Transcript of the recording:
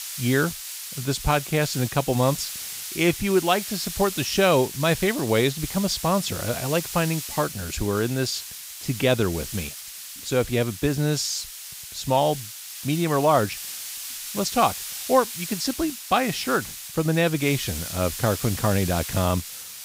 year of this podcast in a couple months. If you would like to support the show, my favorite way is to become a sponsor. I, I like finding partners who are in this together with me. So if you have a business, small, medium, or large... Let's talk. Or you can simply buy a shirt from the navigation of Carquincarney.com